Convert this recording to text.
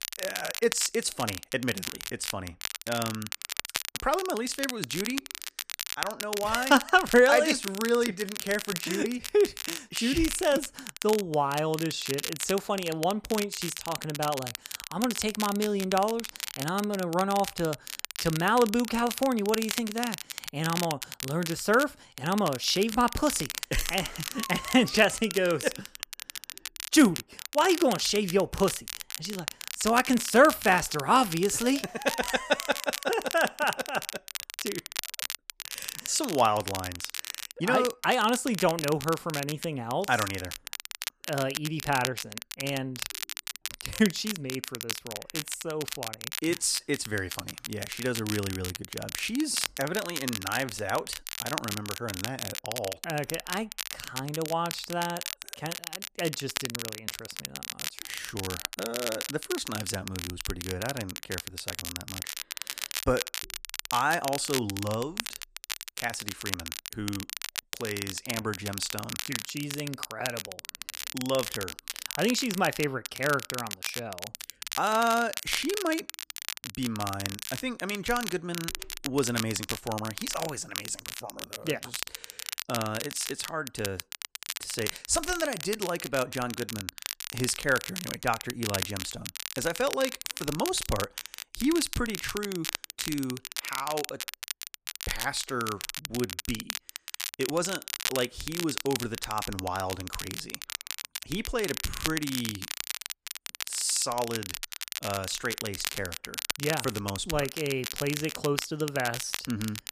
it's it's funny admittedly. It's funny. Um probably my least favorite was judy i don't know why really? i just really didn't care for judy Dude, judy says the wildest shit it's so funny at one point she's talking about like i'm gonna take my million dollars and i'm gonna run off to, to malibu california what do you think of that and i'm gonna learn to surf and i'm gonna shave my pussy and, and jesse goes judy why are you gonna shave your pussy and she's like, so I can surf faster, obviously. dude, some wild lines. You know, I, I honestly don't know her from anything else. I don't either. Uh, Edie Patterson, and dude, she's made for this role. It's so funny. It's it's very funny. Yeah, she does a really really good job. She's evidently in Knives Out. I don't remember her in that at all. Okay, I kind of watched that. It I just didn't really interest me that much. Sure, uh, the first Knives Out movie was pretty good. I didn't care for the second one that much, but I also loved Cassidy Freeman, who plays Amber Gemstone. Dude, she's incredible. Loved her. I think she's my favorite character on the show. Uh, she might be mine. I think. I mean, John Goodman was an amazing performer. He's always an amazing performer, though. Yeah. Just uh, it's it's hard to to say something that I did like about John Goodman his character anyway Dr. Eli Gemstone as I felt like for the most part he was pretty true to how a pastor would be it wasn't like he was over the top and wild and crazy he played a pretty solid uh straight-laced character yeah for the most part like a plays it close to the vest mm-hmm.